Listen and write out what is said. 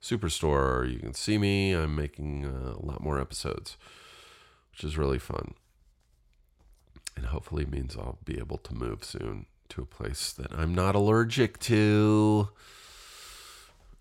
Superstore, you can see me. I'm making a lot more episodes, which is really fun and hopefully it means I'll be able to move soon to a place that I'm not allergic to.